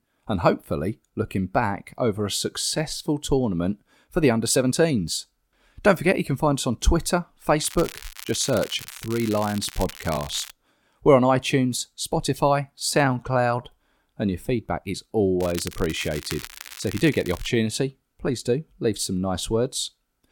and hopefully looking back over a successful tournament for the under 17s. Don't forget you can find us on Twitter, Facebook, just search Three Lions Podcast. We're on iTunes, Spotify, SoundCloud, and your feedback is always appreciated. So if you do get the opportunity, please do leave some nice words.